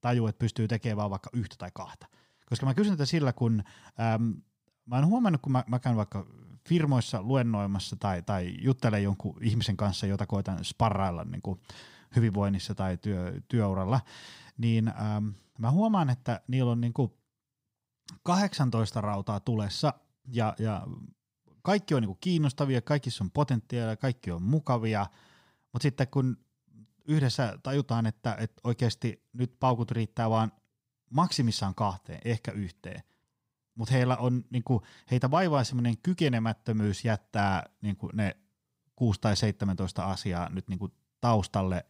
tajuu, että pystyy tekemään vaan vaikka yhtä tai kahta? Koska mä kysyn, tätä sillä kun äm, mä oon huomannut, kun mä, mä käyn vaikka firmoissa luennoimassa tai, tai juttelen jonkun ihmisen kanssa, jota koitan sparrailla niin kuin hyvinvoinnissa tai työ, työuralla, niin äm, mä huomaan, että niillä on. Niin kuin, 18 rautaa tulessa ja, ja kaikki on niin kuin kiinnostavia, kaikki on potentiaalia, kaikki on mukavia, mutta sitten kun yhdessä tajutaan, että, että oikeasti nyt paukut riittää vaan maksimissaan kahteen, ehkä yhteen, mutta heillä on niin kuin, heitä vaivaa semmoinen kykenemättömyys jättää niin kuin ne 6 tai 17 asiaa nyt niin kuin taustalle